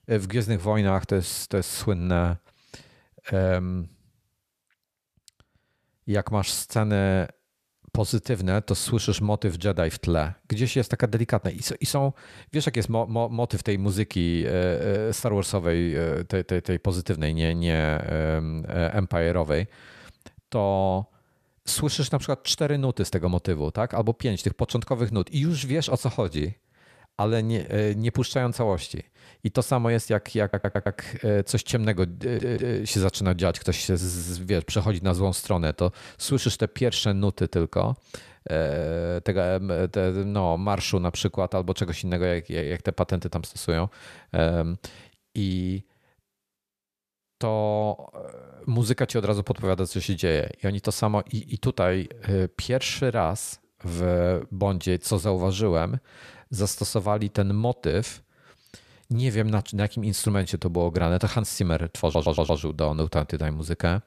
w gwiezdnych wojnach, to jest, to jest słynne. Jak masz sceny pozytywne, to słyszysz motyw Jedi w tle, gdzieś jest taka delikatna i są, i są wiesz jak jest mo, mo, motyw tej muzyki Star Warsowej, tej, tej, tej pozytywnej, nie, nie Empire'owej, to słyszysz na przykład cztery nuty z tego motywu, tak? albo pięć tych początkowych nut i już wiesz o co chodzi. Ale nie, nie puszczają całości. I to samo jest, jak, jak coś ciemnego się zaczyna dziać, ktoś się z, wie, przechodzi na złą stronę, to słyszysz te pierwsze nuty tylko tego te, no, marszu, na przykład albo czegoś innego, jak, jak te patenty tam stosują. I to muzyka ci od razu podpowiada, co się dzieje. I oni to samo. I, i tutaj pierwszy raz w bądź, co zauważyłem. Zastosowali ten motyw. Nie wiem na, na jakim instrumencie to było grane. To Hans Zimmer tworzył do Neutrality Time Muzykę.